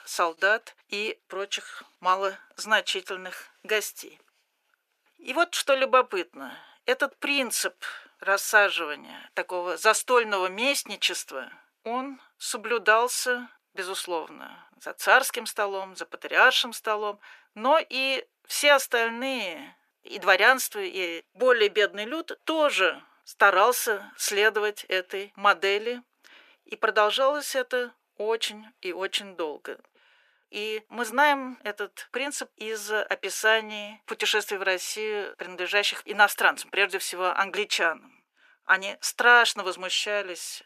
солдат и прочих малозначительных гостей. И вот что любопытно. Этот принцип рассаживания, такого застольного местничества, он соблюдался, безусловно, за царским столом, за патриаршим столом, но и все остальные, и дворянство, и более бедный люд тоже Старался следовать этой модели, и продолжалось это очень и очень долго. И мы знаем этот принцип из описаний путешествий в Россию, принадлежащих иностранцам, прежде всего англичанам. Они страшно